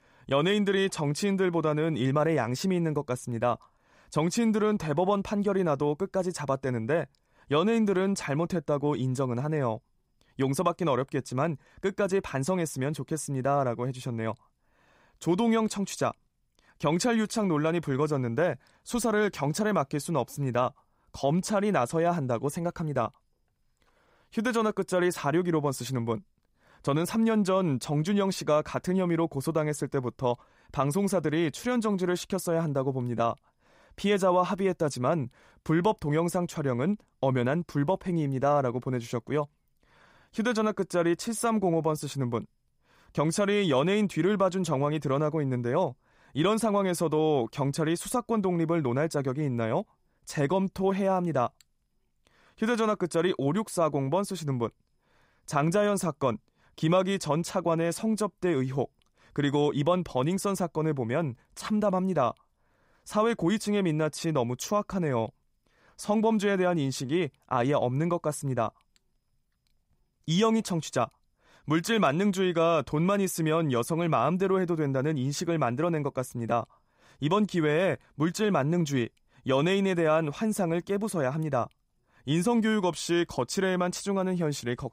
연예인들이 정치인들보다는 일말의 양심이 있는 것 같습니다. 정치인들은 대법원 판결이 나도 끝까지 잡아대는데 연예인들은 잘못했다고 인정은 하네요. 용서받긴 어렵겠지만, 끝까지 반성했으면 좋겠습니다. 라고 해주셨네요. 조동영 청취자. 경찰 유착 논란이 불거졌는데, 수사를 경찰에 맡길 순 없습니다. 검찰이 나서야 한다고 생각합니다. 휴대전화 끝자리 4615번 쓰시는 분. 저는 3년 전 정준영 씨가 같은 혐의로 고소당했을 때부터, 방송사들이 출연정지를 시켰어야 한다고 봅니다. 피해자와 합의했다지만, 불법 동영상 촬영은 엄연한 불법행위입니다. 라고 보내주셨고요. 휴대전화 끝자리 7305번 쓰시는 분. 경찰이 연예인 뒤를 봐준 정황이 드러나고 있는데요. 이런 상황에서도 경찰이 수사권 독립을 논할 자격이 있나요? 재검토해야 합니다. 휴대전화 끝자리 5640번 쓰시는 분. 장자연 사건, 김학의 전 차관의 성접대 의혹. 그리고 이번 버닝썬 사건을 보면 참담합니다. 사회 고위층의 민낯이 너무 추악하네요. 성범죄에 대한 인식이 아예 없는 것 같습니다. 이영희 청취자, 물질 만능주의가 돈만 있으면 여성을 마음대로 해도 된다는 인식을 만들어낸 것 같습니다. 이번 기회에 물질 만능주의, 연예인에 대한 환상을 깨부숴야 합니다. 인성교육 없이 거칠에만 치중하는 현실이